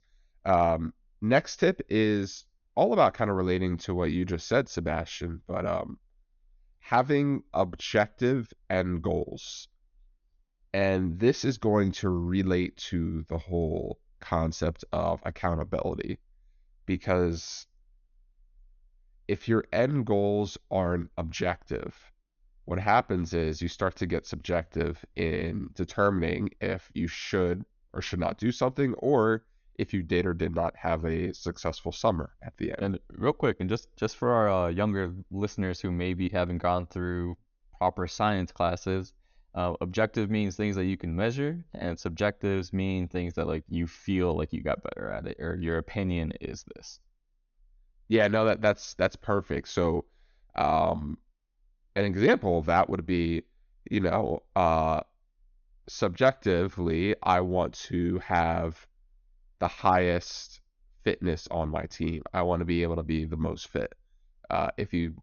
Um, next tip is all about kind of relating to what you just said, Sebastian, but um, having objective and goals. And this is going to relate to the whole concept of accountability because if your end goals aren't objective, what happens is you start to get subjective in determining if you should or should not do something or if you did or did not have a successful summer at the end And real quick and just just for our uh, younger listeners who maybe haven't gone through proper science classes, uh, objective means things that you can measure and subjectives mean things that like you feel like you got better at it or your opinion is this yeah no that that's that's perfect so um an example of that would be you know uh subjectively I want to have the highest fitness on my team I want to be able to be the most fit uh, if you